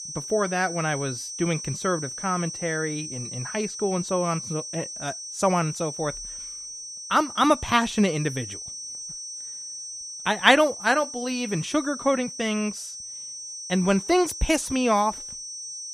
before that, when I was doing conservative commentary in, in high school and so on, and so, uh, so on and so forth, I'm, I'm a passionate individual i don't I don't believe in sugarcoating things and when things piss me off